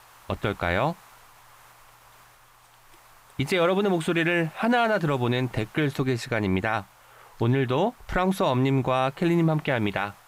어떨까요? 이제 여러분의 목소리를 하나하나 들어보는 댓글 소개 시간입니다. 오늘도 프랑스어 엄님과 켈리님 함께 합니다.